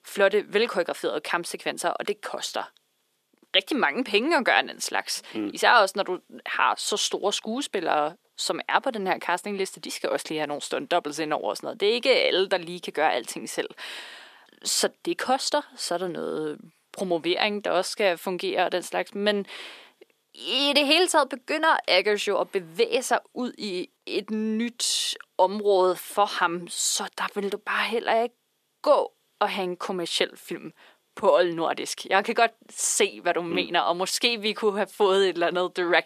flotte, velkoreograferede kampsekvenser, og det koster rigtig mange penge at gøre en slags. Mm. Især også, når du har så store skuespillere, som er på den her castingliste. De skal også lige have nogle stund dobbelt ind over sådan noget. Det er ikke alle, der lige kan gøre alting selv. Så det koster. Så er der noget promovering, der også skal fungere og den slags. Men i det hele taget begynder Akers jo at bevæge sig ud i et nyt område for ham, så der vil du bare heller ikke gå og have en kommersiel film på Old Nordisk. Jeg kan godt se, hvad du mener, og måske vi kunne have fået et eller andet